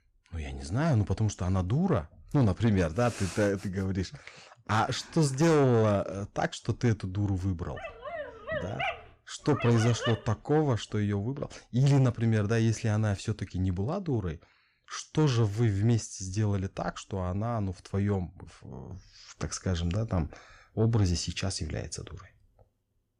ну я не знаю, ну потому что она дура, ну, например, да, ты это говоришь, а что сделала так, что ты эту дуру выбрал, да? Что произошло такого, что ее выбрал? Или, например, да, если она все-таки не была дурой, что же вы вместе сделали так, что она, ну, в твоем, так скажем, да, там образе сейчас является дурой?